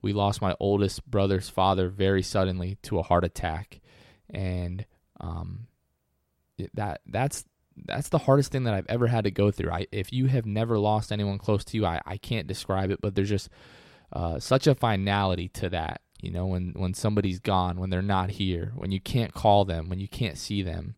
we lost my oldest brother's father very suddenly to a heart attack. And, um, it, that, that's, that's the hardest thing that I've ever had to go through. I, if you have never lost anyone close to you, I, I can't describe it, but there's just, uh, such a finality to that. You know, when, when somebody's gone, when they're not here, when you can't call them, when you can't see them.